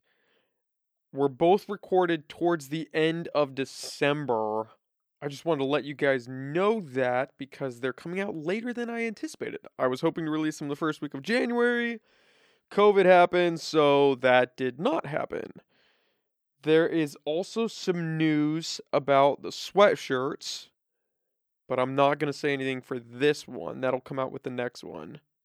were both recorded towards the end of December. I just wanted to let you guys know that because they're coming out later than I anticipated. I was hoping to release them the first week of January. COVID happened, so that did not happen. There is also some news about the sweatshirts but I'm not going to say anything for this one. That'll come out with the next one.